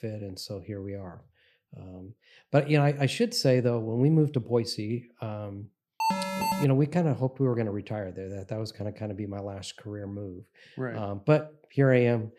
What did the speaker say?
and so here we are. Um, but you know, I, I should say though, when we moved to Boise, um, you know, we kinda hoped we were gonna retire there. That that was kind of kind of be my last career move. Right. Um, but here I am